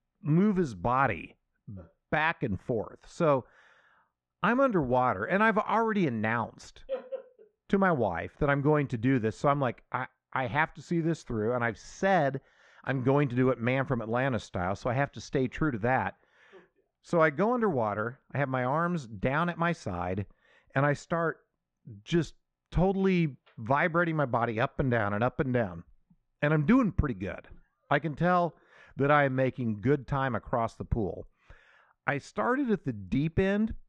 move his body. Back and forth. So I'm underwater and I've already announced to my wife that I'm going to do this. So I'm like, I, I have to see this through. And I've said I'm going to do it man from Atlanta style. So I have to stay true to that. So I go underwater. I have my arms down at my side and I start just totally vibrating my body up and down and up and down. And I'm doing pretty good. I can tell that I am making good time across the pool. I started at the deep end